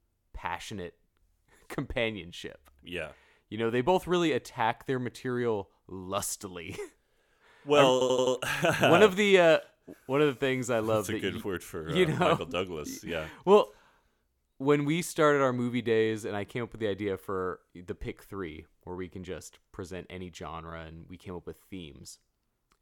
passionate companionship. Yeah, you know they both really attack their material lustily. Well, one of the uh, one of the things I love. It's that a good you, word for uh, you know, Michael Douglas. Yeah. Well when we started our movie days and i came up with the idea for the pick three where we can just present any genre and we came up with themes